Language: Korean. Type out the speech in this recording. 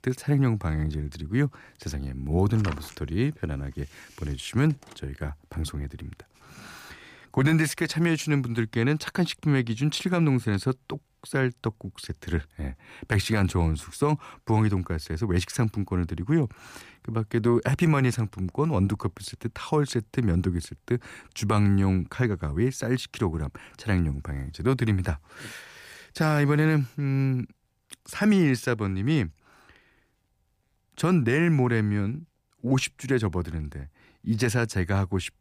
사영용 방향제를 드리고요. 세상의 모든 러브스토리 편안하게 보내주시면 저희가 방송해드립니다. 고든디스크에 참여해주시는 분들께는 착한 식품의 기준 7감동선에서 떡, 쌀, 떡국 세트를 예 100시간 좋은 숙성 부엉이 돈가스에서 외식 상품권을 드리고요. 그 밖에도 해피머니 상품권, 원두커피 세트, 타월 세트, 면도기 세트, 주방용 칼과 가위, 쌀 10kg, 차량용 방향제도 드립니다. 자, 이번에는 음 3214번님이 전 내일 모레면 50줄에 접어드는데 이제사 제가 하고